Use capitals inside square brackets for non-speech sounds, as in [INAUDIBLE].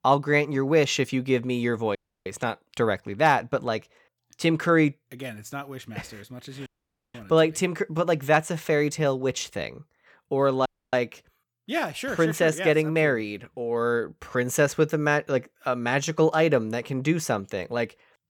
i'll grant your wish if you give me your voice not directly that but like tim curry again it's not Wishmaster as much as you want [LAUGHS] but like, to like tim Cur- but like that's a fairy tale witch thing or like yeah, sure. Princess sure, sure. Yes, getting absolutely. married, or princess with a ma- like a magical item that can do something. Like